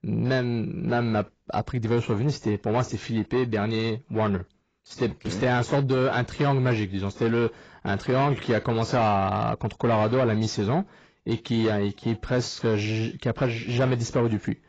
même même après que David soit venu, c'était pour moi c'était Philippe, Bernier, Warner. C'était, okay. c'était un sorte de un triangle magique disons c'était le un triangle qui a commencé à, à, contre Colorado à la mi-saison et qui a qui presque après jamais disparu depuis